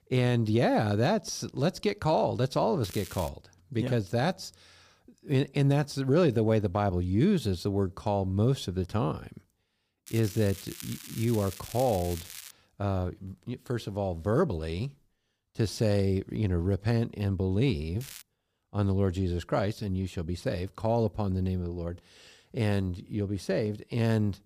And yeah, that's, let's get called. That's all of us get called because yes. that's, and that's really the way the Bible uses the word call. Most of the time is that you are called, uh, first of all, verbally to say, you know, repent and believe on the Lord Jesus Christ and you shall be saved. Call upon the name of the Lord and you'll be saved. And,